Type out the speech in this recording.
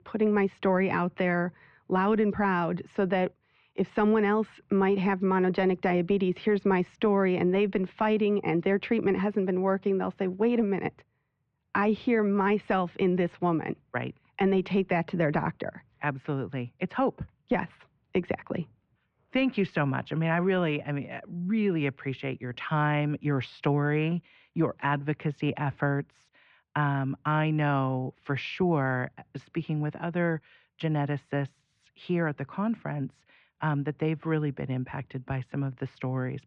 putting my story out there loud and proud so that if someone else might have monogenic diabetes, here's my story, and they've been fighting and their treatment hasn't been working, they'll say, wait a minute, I hear myself in this woman. Right. And they take that to their doctor. Absolutely, it's hope. Yes, exactly. Thank you so much. I mean, I really, I mean, I really appreciate your time, your story, your advocacy efforts. Um, I know for sure, speaking with other geneticists here at the conference, um, that they've really been impacted by some of the stories,